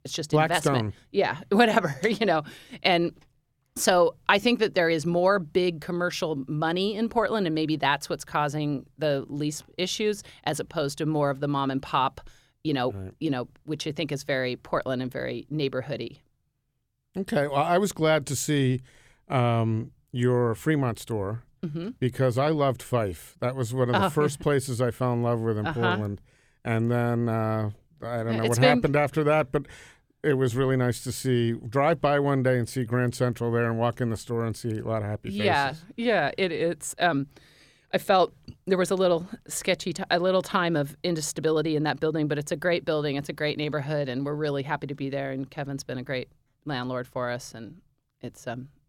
it's just Blackstone. investment. Yeah, whatever you know and. So I think that there is more big commercial money in Portland, and maybe that's what's causing the lease issues, as opposed to more of the mom and pop, you know, right. you know, which I think is very Portland and very neighborhoody. Okay. Well, I was glad to see um, your Fremont store mm-hmm. because I loved Fife. That was one of the uh-huh. first places I fell in love with in uh-huh. Portland, and then uh, I don't know it's what been- happened after that, but. It was really nice to see drive by one day and see Grand Central there, and walk in the store and see a lot of happy faces. Yeah, yeah, it it's. Um, I felt there was a little sketchy, a little time of instability in that building, but it's a great building. It's a great neighborhood, and we're really happy to be there. And Kevin's been a great landlord for us, and it's um